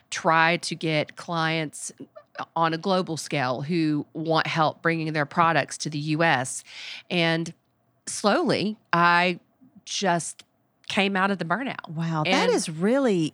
try to get clients on a global scale who want help bringing their products to the US. And slowly, I just Came out of the burnout. Wow, that is really,